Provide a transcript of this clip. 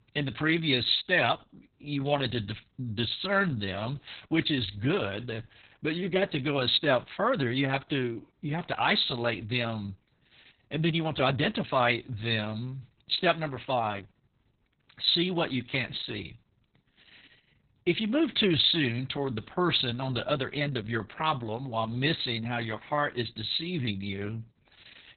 In the previous step, you wanted to d- discern them, which is good, but you got to go a step further. You have to you have to isolate them and then you want to identify them. Step number 5, see what you can't see. If you move too soon toward the person on the other end of your problem while missing how your heart is deceiving you,